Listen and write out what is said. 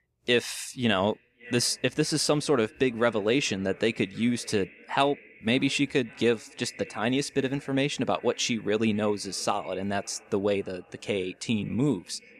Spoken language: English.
if you know this if this is some sort of big revelation that they could use to help, maybe she could give just the tiniest bit of information about what she really knows is solid, and that's the way the, the K eighteen moves.